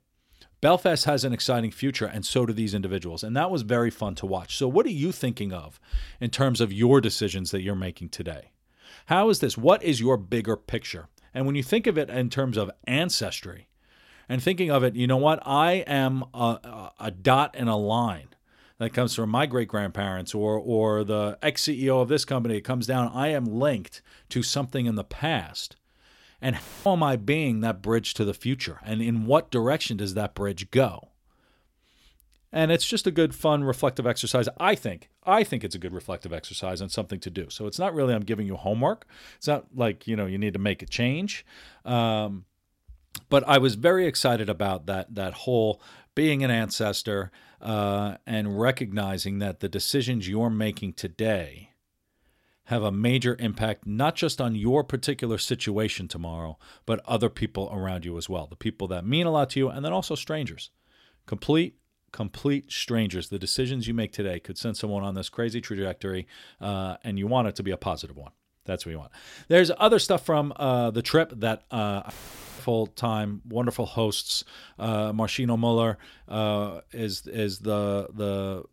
Belfast has an exciting future, and so do these individuals, and that was very fun to watch. So, what are you thinking of in terms of your decisions that you're making today? How is this? What is your bigger picture? And when you think of it in terms of ancestry, and thinking of it, you know what? I am a, a, a dot and a line that comes from my great grandparents, or or the ex CEO of this company. It comes down. I am linked to something in the past. And am I being that bridge to the future? And in what direction does that bridge go? And it's just a good, fun, reflective exercise. I think. I think it's a good reflective exercise and something to do. So it's not really. I'm giving you homework. It's not like you know you need to make a change. Um, but I was very excited about that. That whole being an ancestor uh, and recognizing that the decisions you're making today. Have a major impact, not just on your particular situation tomorrow, but other people around you as well. The people that mean a lot to you, and then also strangers. Complete, complete strangers. The decisions you make today could send someone on this crazy trajectory, uh, and you want it to be a positive one. That's what you want. There's other stuff from uh, the trip that uh, wonderful time. Wonderful hosts, uh, Marcino Muller uh, is is the the